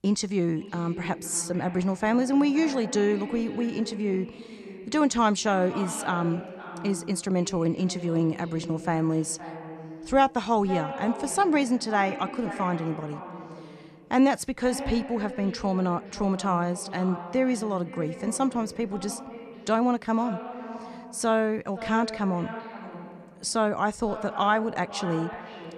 interview um, perhaps some Aboriginal families and we usually do look we, we interview the Do and time show is um, is instrumental in interviewing Aboriginal families throughout the whole year. and for some reason today I couldn't find anybody. And that's because people have been trauma, traumatized and there is a lot of grief and sometimes people just don't wanna come on. So, or can't come on. So I thought that I would actually